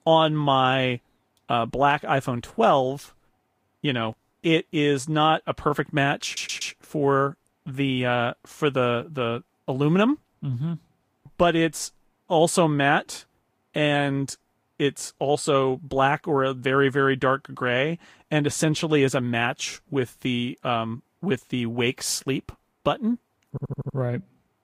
on my uh, black iPhone 12 you know it is not a perfect match for the uh, for the the aluminum mm-hmm. but it's also matte and it's also black or a very very dark gray and essentially is a match with the um, with the wake sleep button right